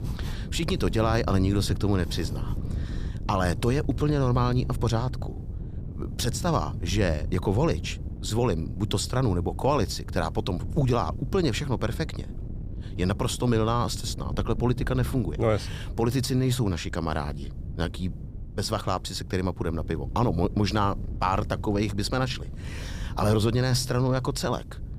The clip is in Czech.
Všichni to dělají, ale nikdo se k tomu nepřizná. Ale to je úplně normální a v pořádku. Představa, že jako volič zvolím buď tu stranu nebo koalici, která potom udělá úplně všechno perfektně, je naprosto milná a stesná, takhle politika nefunguje. Politici nejsou naši kamarádi, nějaký bezvachlápci, se kterými půjdeme na pivo. Ano, možná pár takových bychom našli. Ale rozhodně ne stranu jako celek,